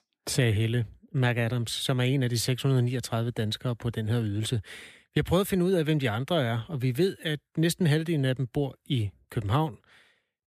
Sagde Helle Adams, som er en af de 639 danskere på den her ydelse. Vi har prøvet at finde ud af, hvem de andre er, og vi ved, at næsten halvdelen af dem bor i København.